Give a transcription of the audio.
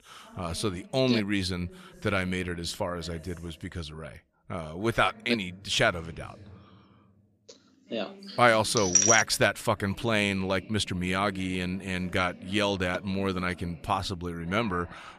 Uh, so the only yeah. reason that I made it as far as I did was because of Ray, uh, without any shadow of a doubt. Yeah. I also waxed that fucking plane like Mr. Miyagi and, and got yelled at more than I can possibly remember.